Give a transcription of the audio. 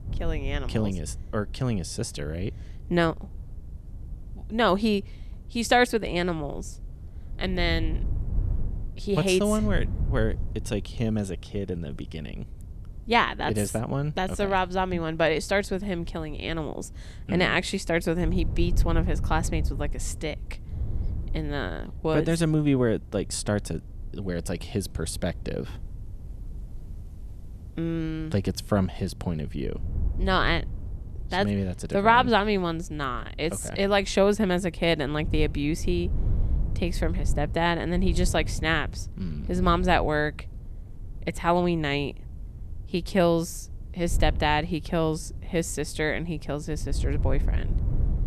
killing animals. Killing his or killing his sister, right? No. No, he he starts with animals. And then he What's hates the one where where it's like him as a kid in the beginning. Yeah, that's it is that one? That's the okay. Rob Zombie one, but it starts with him killing animals. And mm. it actually starts with him he beats one of his classmates with like a stick in the woods. But there's a movie where it like starts at where it's like his perspective. Mm. Like it's from his point of view. No, I, that's, so maybe that's a different The Rob Zombie one's not. It's okay. it like shows him as a kid and like the abuse he Takes from his stepdad and then he just like snaps. Mm. His mom's at work. It's Halloween night. He kills his stepdad. He kills his sister and he kills his sister's boyfriend.